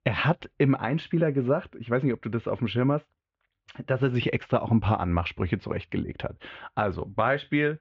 Er hat im Einspieler gesagt, ich weiß nicht, ob du das auf dem Schirm hast, dass er sich extra auch ein paar Anmachsprüche zurechtgelegt hat. Also, Beispiel,